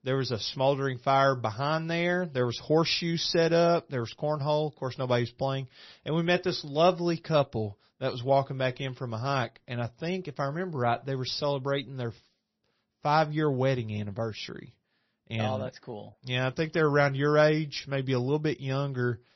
There was a smoldering fire behind there. There was horseshoes set up. There was cornhole. Of course, nobody was playing. And we met this lovely couple that was walking back in from a hike. And I think, if I remember right, they were celebrating their five year wedding anniversary and, Oh, that's cool yeah i think they're around your age maybe a little bit younger